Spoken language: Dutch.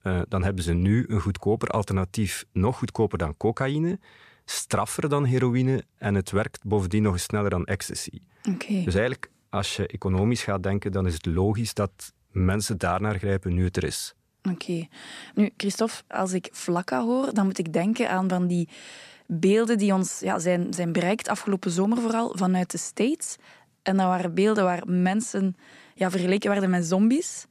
uh, dan hebben ze nu een goedkoper alternatief, nog goedkoper dan cocaïne. Straffer dan heroïne en het werkt bovendien nog sneller dan ecstasy. Okay. Dus eigenlijk, als je economisch gaat denken, dan is het logisch dat mensen daarnaar grijpen nu het er is. Oké, okay. nu, Christophe, als ik Flakka hoor, dan moet ik denken aan van die beelden die ons ja, zijn, zijn bereikt afgelopen zomer, vooral vanuit de States. En dat waren beelden waar mensen ja, vergeleken werden met zombies.